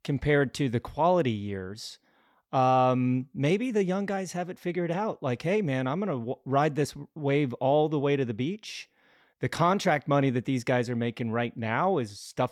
compared to the quality years, um, maybe the young guys have it figured out like, hey, man, I'm going to w- ride this wave all the way to the beach. The contract money that these guys are making right now is stuff